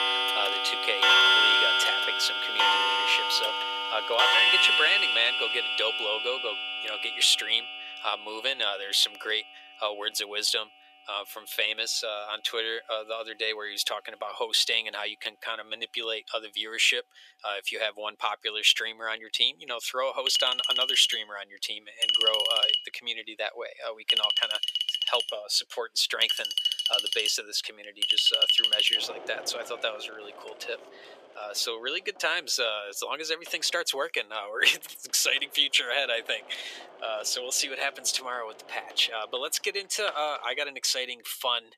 uh, the 2k league uh, tapping some community leadership so uh, go out there and get your branding man go get a dope logo go you know get your stream uh, moving uh, there's some great uh, words of wisdom uh, from famous uh, on twitter uh, the other day where he was talking about hosting and how you can kind of manipulate other viewership uh, if you have one popular streamer on your team you know throw a host on another streamer on your team and grow uh, the community that way uh, we can all kind of help uh, support and strengthen uh, the base of this community just uh, through measures like that so i thought that was a really cool tip uh, so really good times uh, as long as everything starts working uh, we're in this exciting future ahead i think uh, so we'll see what happens tomorrow with the patch uh, but let's get into uh, i got an exciting fun